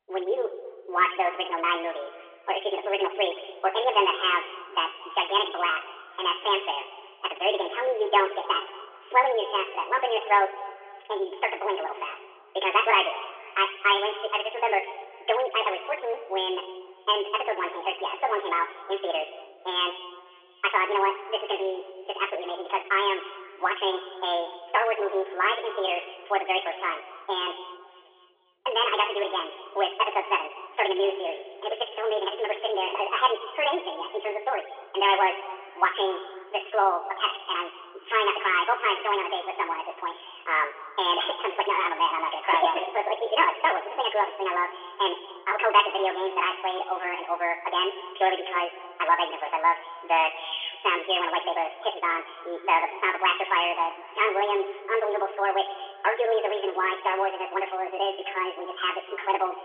when you watch those original nine movies, or excuse me, the original three, or any of them that have that gigantic blast and that fanfare at the very beginning. Tell me you don't get that swelling in your chest, that lump in your throat, and you start to blink a little fast. Because that's what I do. I I went to I just remember going I, I was 14 when and episode one came or yeah, episode one came out in theaters. and I thought, you know what, this is gonna be just absolutely amazing because I am watching a Star Wars movie live in theaters for the very first time. And and then I got to do it again with episode seven. Starting a new series. And it was just so amazing. I just remember sitting there. And I, I hadn't heard anything yet in terms of story. And there I was watching the scroll of text. And I'm trying not to cry, both times going on a date with someone at this point. um And I'm just like, no, I'm a man. I'm not going to cry. but it's like, no, it's Star Wars. It's a thing I grew up as a thing I love. And I will come back to video games that I have played over and over again purely because I love that universe. I love the tsh- sound you hear when a lightsaber hisses on, the the sound of a blaster fire, the John Williams unbelievable score which arguably is the reason why Star Wars is as wonderful as it is because we just have this incredible